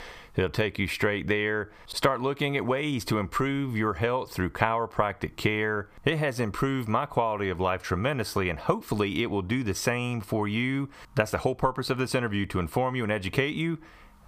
It'll take you straight there. Start looking at ways to improve your health through chiropractic care. It has improved my quality of life tremendously, and hopefully, it will do the same for you. That's the whole purpose of this interview to inform you and educate you